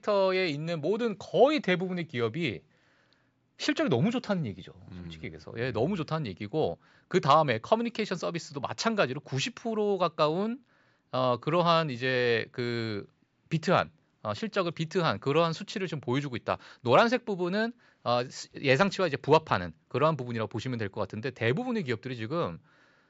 있는 모든 거의 대부분의 기업이 실적이 너무 좋다는 얘기죠. 솔직히 얘기해서. 음. 예, 너무 좋다는 얘기고. 그 다음에 커뮤니케이션 서비스도 마찬가지로 90% 가까운, 어, 그러한 이제 그 비트한, 어, 실적을 비트한 그러한 수치를 좀 보여주고 있다. 노란색 부분은, 어, 예상치와 이제 부합하는 그러한 부분이라고 보시면 될것 같은데 대부분의 기업들이 지금,